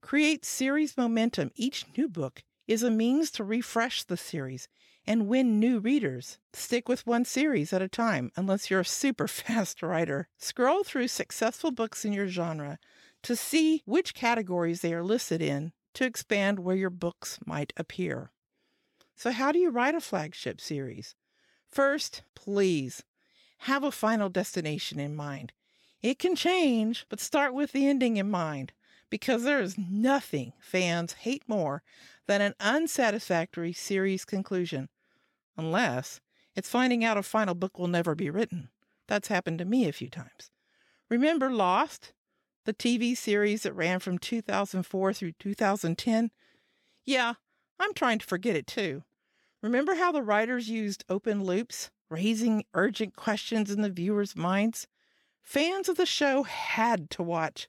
Create series momentum. Each new book is a means to refresh the series and win new readers. Stick with one series at a time, unless you're a super fast writer. Scroll through successful books in your genre to see which categories they are listed in to expand where your books might appear. So, how do you write a flagship series? First, please. Have a final destination in mind. It can change, but start with the ending in mind because there is nothing fans hate more than an unsatisfactory series conclusion. Unless it's finding out a final book will never be written. That's happened to me a few times. Remember Lost? The TV series that ran from 2004 through 2010? Yeah, I'm trying to forget it too. Remember how the writers used open loops? Raising urgent questions in the viewers' minds. Fans of the show had to watch